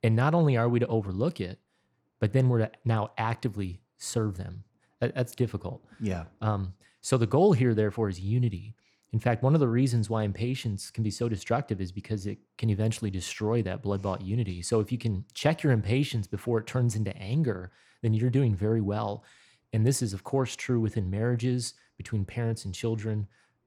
And not only are we to overlook it, but then we're to now actively serve them. That, that's difficult. Yeah. Um, so the goal here, therefore, is unity. In fact, one of the reasons why impatience can be so destructive is because it can eventually destroy that blood-bought unity. So, if you can check your impatience before it turns into anger, then you're doing very well. And this is, of course, true within marriages between parents and children,